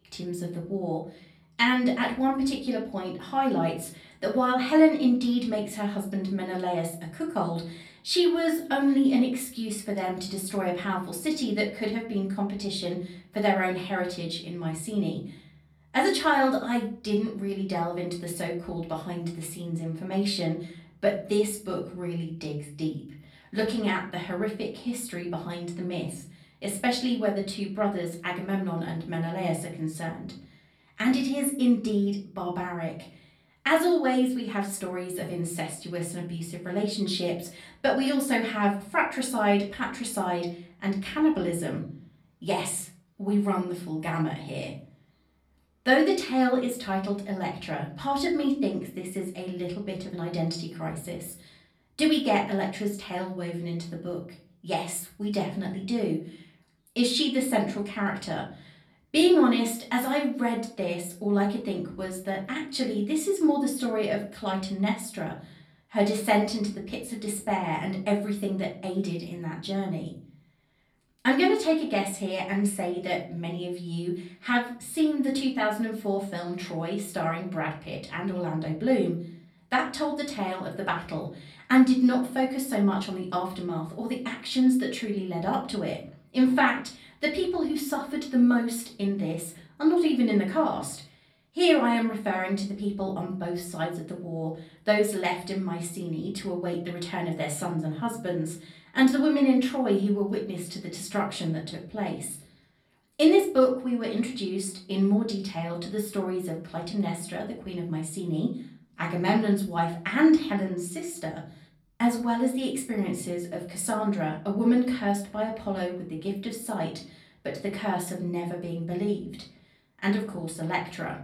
of the war and at one particular point highlights that while helen indeed makes her husband menelaus a cuckold she was only an excuse for them to destroy a powerful city that could have been competition for their own heritage in mycenae. as a child i didn't really delve into the so called behind the scenes information but this book really digs deep looking at the horrific history behind the myth especially where the two brothers agamemnon and menelaus are concerned and it is indeed barbaric as always we have stories of incestuous and abusive relationships but we also have fratricide patricide and cannibalism yes we run the full gamut here Though the tale is titled Electra, part of me thinks this is a little bit of an identity crisis. Do we get Electra's tale woven into the book? Yes, we definitely do. Is she the central character? Being honest, as I read this, all I could think was that actually this is more the story of Clytemnestra, her descent into the pits of despair, and everything that aided in that journey. I'm going to take a guess here and say that many of you have seen the 2004 film Troy starring Brad Pitt and Orlando Bloom. That told the tale of the battle and did not focus so much on the aftermath or the actions that truly led up to it. In fact, the people who suffered the most in this are not even in the cast. Here I am referring to the people on both sides of the war, those left in Mycenae to await the return of their sons and husbands, and the women in Troy who were witness to the destruction that took place. In this book, we were introduced in more detail to the stories of Clytemnestra, the queen of Mycenae, Agamemnon's wife and Helen's sister, as well as the experiences of Cassandra, a woman cursed by Apollo with the gift of sight but the curse of never being believed, and of course, Electra.